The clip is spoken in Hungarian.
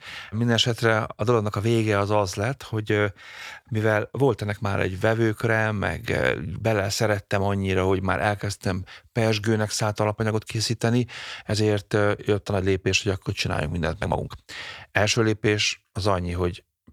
Mindenesetre a dolognak a vége az az lett, hogy uh, mivel volt ennek már egy vevőköre, meg uh, bele szerettem annyira, hogy már elkezdtem pesgőnek szállt alapanyagot készíteni, ezért uh, jött a nagy lépés, hogy akkor csináljunk mindent meg magunk. Első lépés az annyi, hogy